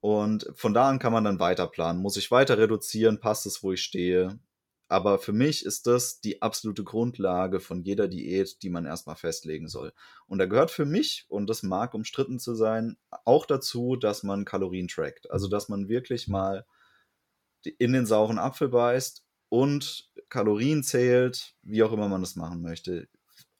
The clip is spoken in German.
Und von da an kann man dann weiter planen, muss ich weiter reduzieren, passt es, wo ich stehe. Aber für mich ist das die absolute Grundlage von jeder Diät, die man erstmal festlegen soll. Und da gehört für mich, und das mag umstritten zu sein, auch dazu, dass man Kalorien trackt. Also, dass man wirklich mal in den sauren Apfel beißt und Kalorien zählt, wie auch immer man das machen möchte.